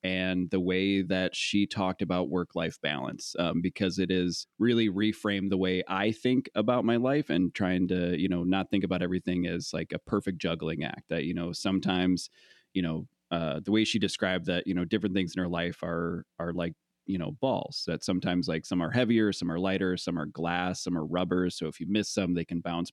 and the way that she talked about work-life balance um, because it is really reframed the way I think about my life and trying to, you know, not think about everything as like a perfect juggling act that, you know, sometimes, you know, uh, the way she described that, you know, different things in her life are, are like you know, balls that sometimes like some are heavier, some are lighter, some are glass, some are rubber. So if you miss some, they can